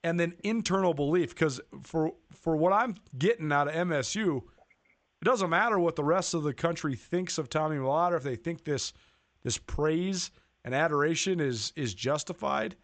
And then internal belief, because for for what I'm getting out of MSU, it doesn't matter what the rest of the country thinks of Tommy Millard or if they think this this praise and adoration is is justified.